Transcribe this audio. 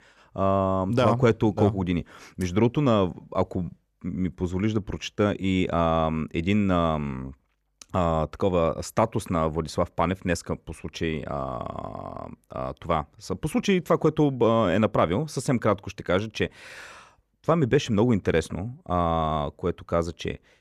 а, да, това, което да. колко години. Между другото, на, ако ми позволиш да прочета и, а, един а, а, такова статус на Владислав Панев днеска, по случай а, а, това, по случай това, което е направил, съвсем кратко ще кажа, че това ми беше много интересно, а, което каза, че